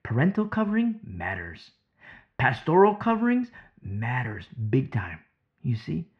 Parental covering matters. Pastoral coverings matters big time. You see,